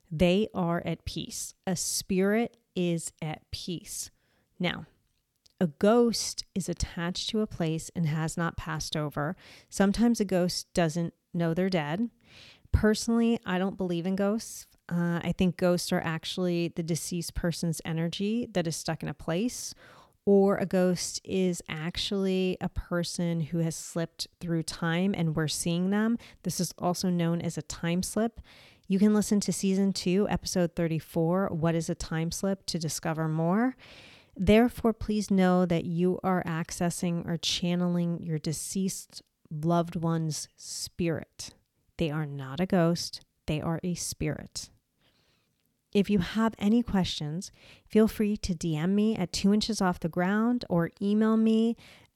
They are at peace. A spirit is at peace. Now, a ghost is attached to a place and has not passed over. Sometimes a ghost doesn't know they're dead. Personally, I don't believe in ghosts. Uh, I think ghosts are actually the deceased person's energy that is stuck in a place, or a ghost is actually a person who has slipped through time and we're seeing them. This is also known as a time slip. You can listen to season two, episode 34, What is a Time Slip, to discover more. Therefore, please know that you are accessing or channeling your deceased loved ones spirit. They are not a ghost. They are a spirit. If you have any questions, feel free to DM me at two inches off the ground or email me